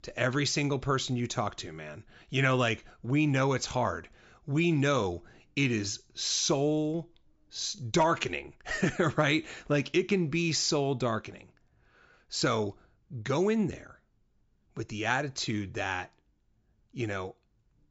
to every single person you talk to, man. You know, like we know it's hard. We know it is soul darkening, right? Like it can be soul darkening. So go in there with the attitude that, you know,